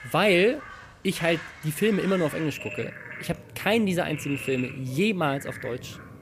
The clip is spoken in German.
Weil ich halt die Filme immer nur auf Englisch gucke. Ich habe keinen dieser einzigen Filme jemals auf Deutsch